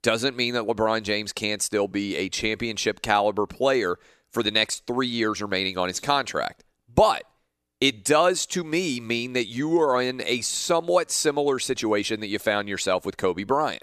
Doesn't mean that LeBron James can't still be a championship caliber player for the next three years remaining on his contract. But it does, to me, mean that you are in a somewhat similar situation that you found yourself with Kobe